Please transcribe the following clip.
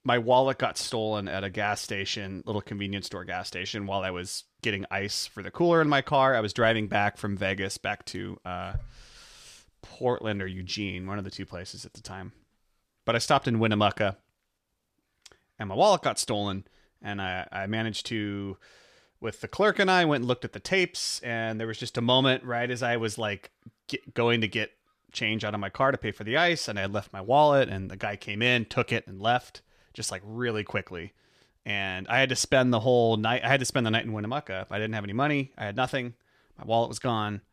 my wallet got stolen at a gas station, little convenience store gas station, while I was getting ice for the cooler in my car. I was driving back from Vegas back to uh, Portland or Eugene, one of the two places at the time. But I stopped in Winnemucca and my wallet got stolen. And I, I managed to, with the clerk and I, went and looked at the tapes. And there was just a moment right as I was like get, going to get change out of my car to pay for the ice and i left my wallet and the guy came in took it and left just like really quickly and i had to spend the whole night i had to spend the night in winnemucca i didn't have any money i had nothing my wallet was gone